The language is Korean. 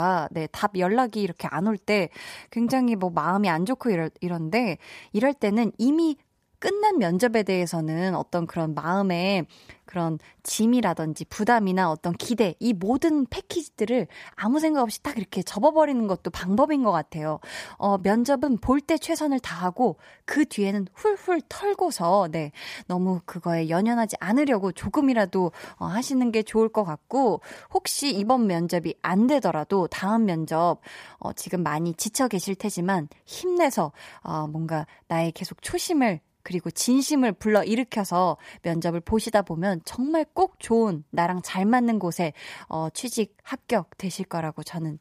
네, 답 연락이 이렇게 안올때 굉장히 뭐 마음이 안 좋고 이런데 이럴 때는 이미 끝난 면접에 대해서는 어떤 그런 마음의 그런 짐이라든지 부담이나 어떤 기대, 이 모든 패키지들을 아무 생각 없이 딱 이렇게 접어버리는 것도 방법인 것 같아요. 어, 면접은 볼때 최선을 다하고 그 뒤에는 훌훌 털고서, 네, 너무 그거에 연연하지 않으려고 조금이라도 어, 하시는 게 좋을 것 같고, 혹시 이번 면접이 안 되더라도 다음 면접, 어, 지금 많이 지쳐 계실 테지만 힘내서, 어, 뭔가 나의 계속 초심을 그리고 진심을 불러 일으켜서 면접을 보시다 보면 정말 꼭 좋은 나랑 잘 맞는 곳에 취직, 합격 되실 거라고 저는